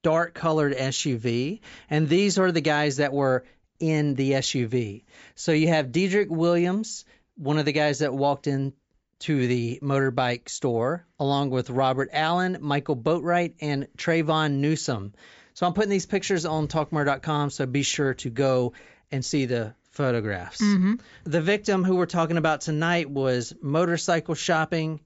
dark-colored SUV. And these are the guys that were in the SUV. So you have Diedrich Williams, one of the guys that walked in to the motorbike store, along with Robert Allen, Michael Boatwright, and Trayvon Newsom. So I'm putting these pictures on TalkMore.com. So be sure to go and see the photographs. Mm-hmm. The victim who we're talking about tonight was motorcycle shopping.